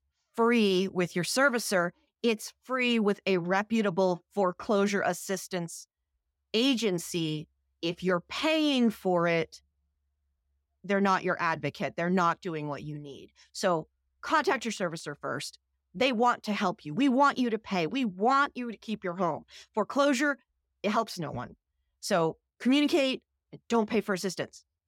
free with your servicer. It's free with a reputable foreclosure assistance agency. If you're paying for it, they're not your advocate. They're not doing what you need. So contact your servicer first. They want to help you. We want you to pay. We want you to keep your home. Foreclosure, it helps no one. So, communicate, and don't pay for assistance.